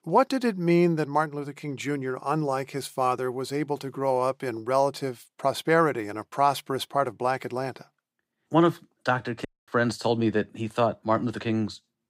What did it mean that Martin Luther King Jr. unlike his father was able to grow up in relative prosperity in a prosperous part of black atlanta one of dr kings friends told me that he thought martin luther kings